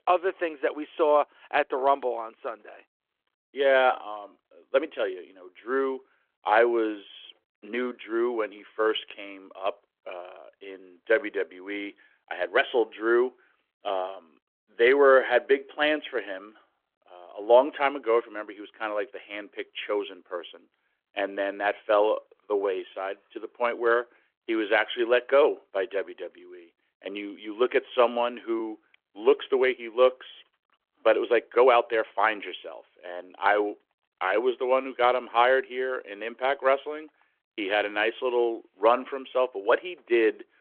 other things that we saw at the rumble on sunday yeah um, let me tell you you know drew i was knew drew when he first came up uh, in WWE, I had wrestled Drew. Um, they were had big plans for him uh, a long time ago. If you remember, he was kind of like the hand-picked chosen person, and then that fell the wayside to the point where he was actually let go by WWE. And you you look at someone who looks the way he looks, but it was like go out there, find yourself. And I I was the one who got him hired here in Impact Wrestling he had a nice little run for himself but what he did